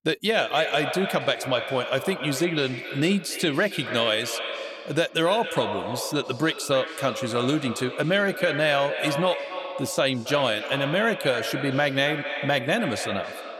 that, yeah, I, I do come back to my point. i think new zealand needs to recognize that there are problems that the brics countries are alluding to. america now is not the same giant, and america should be magnanimous enough